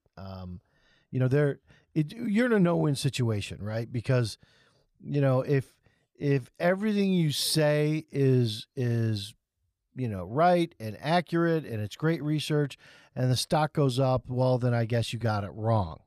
Um, you know, there, it, you're in a no-win situation, right? Because, you know, if if everything you say is is you know right and accurate and it's great research, and the stock goes up, well, then I guess you got it wrong,